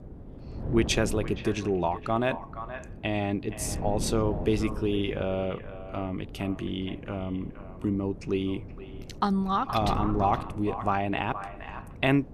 which has like a digital lock on it, and it's also basically uh, um, it can be um, remotely unlocked uh, unlocked via, via an app. And